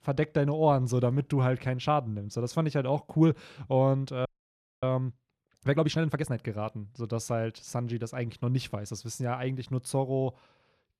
verdeck deine Ohren so, damit du halt keinen Schaden nimmst. So, das fand ich halt auch cool und ähm, wäre glaube ich schnell in Vergessenheit geraten, so dass halt Sanji das eigentlich noch nicht weiß. Das wissen ja eigentlich nur Zorro,